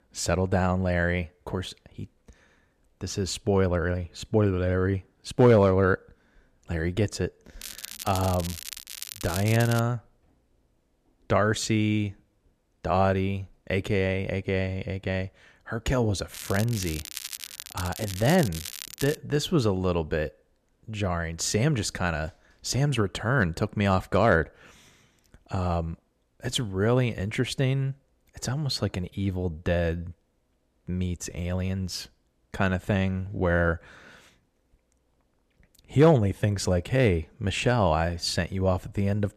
Settle down, Larry. Of course he. This is spoilerly. Larry. Spoiler alert. Larry gets it. Um, Diana, Darcy, Dottie, aka, aka, aka. Her kill was a frenzy. Uh, and then th- this was a little bit jarring sam just kind of sam's return took me off guard um it's really interesting it's almost like an evil dead meets aliens kind of thing where he only thinks like hey michelle i sent you off at the end of